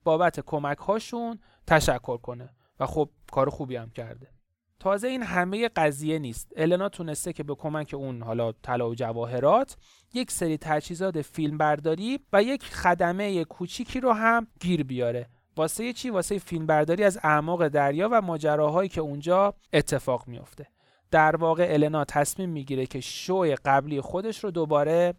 بابت کمک هاشون تشکر کنه و خب کار خوبی هم کرده تازه این همه قضیه نیست النا تونسته که به کمک اون حالا طلا و جواهرات یک سری تجهیزات فیلم برداری و یک خدمه کوچیکی رو هم گیر بیاره واسه چی واسه فیلمبرداری از اعماق دریا و ماجراهایی که اونجا اتفاق میافته. در واقع النا تصمیم میگیره که شو قبلی خودش رو دوباره